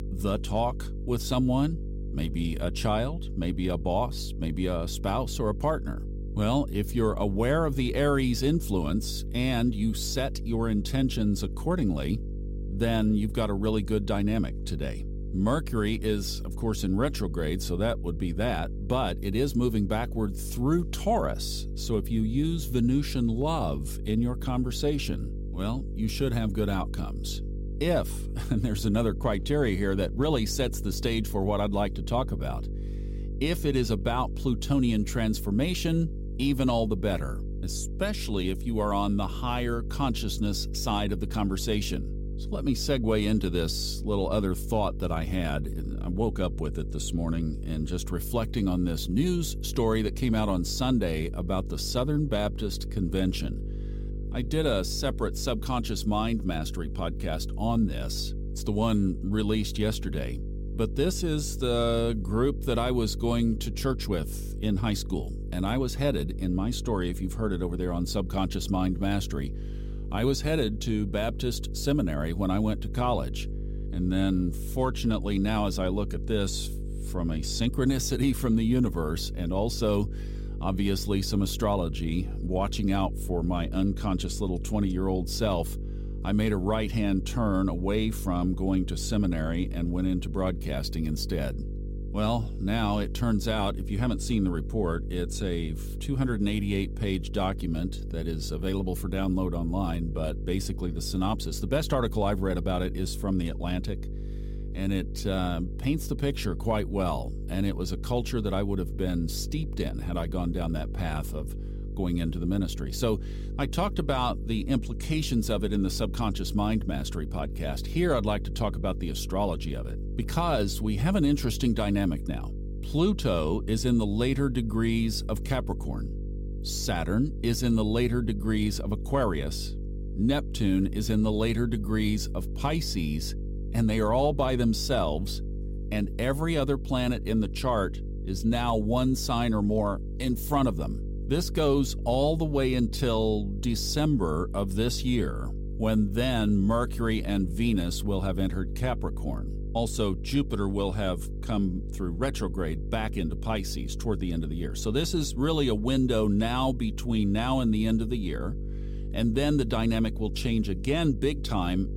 the talk with someone, maybe a child, maybe a boss, maybe a spouse or a partner. Well, if you're aware of the Aries influence and you set your intentions accordingly, then you've got a really good dynamic today. Mercury is, of course, in retrograde, so that would be that, but it is moving backward through Taurus. So if you use Venusian love in your conversation, well, you should have good outcomes. If, and there's another criteria here that really sets the stage for what I'd like to talk about if it is about Plutonian transformation, even all the better, especially if you are on the higher consciousness side of the conversation. So let me segue into this little other thought that I had. I woke up with it this morning and just reflecting on this news story that came out on Sunday about the Southern Baptist Convention. I did a separate Subconscious Mind Mastery podcast on this. It's the one released yesterday. But this is the group that I was going to church with in high school. And I was headed in my story, if you've heard it over there on Subconscious Mind Mastery, I was headed to Baptist Seminary when I went to college. And then, fortunately, now as I look at this from a synchronicity from the universe and also. Obviously, some astrology, watching out for my unconscious little 20 year old self, I made a right hand turn away from going to seminary and went into broadcasting instead. Well, now it turns out, if you haven't seen the report, it's a 288 page document that is available for download online, but basically, the synopsis, the best article I've read about it is from The Atlantic. And it uh, paints the picture quite well. And it was a culture that I would have been steeped in had I gone down that path of going into the ministry. So I talked about the implications of it in the Subconscious Mind Mastery podcast. Here, I'd like to talk about the astrology of it because we have an interesting dynamic now. Pluto is in the later degrees of Capricorn, Saturn is in the later degrees of Aquarius, Neptune is in the later degrees of Pisces. And they are all by themselves, and every other planet in the chart is now one sign or more in front of them. This goes all the way until December of this year, when then Mercury and Venus will have entered Capricorn. Also, Jupiter will have come through retrograde back into Pisces toward the end of the year. So, this is really a window now between now and the end of the year. And then the dynamic will change again big time